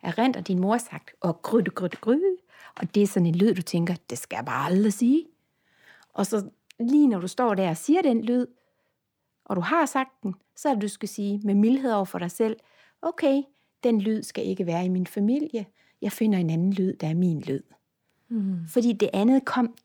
er rent, og din mor sagt, og gryde, gryde, og det er sådan en lyd, du tænker, det skal jeg bare aldrig sige. Og så lige når du står der og siger den lyd, og du har sagt den, så er det, du skal sige med mildhed over for dig selv, okay, den lyd skal ikke være i min familie. Jeg finder en anden lyd, der er min lyd. Mm. Fordi det andet kom